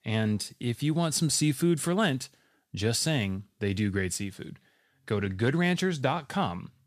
And if you want some seafood for Lent, just saying, they do great seafood. Go to goodranchers.com